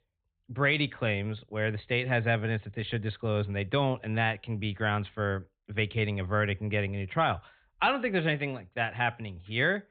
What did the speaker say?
brady claims where the state has evidence that they should disclose and they don't and that can be grounds for Vacating a verdict and getting a new trial. I don't think there's anything like that happening here.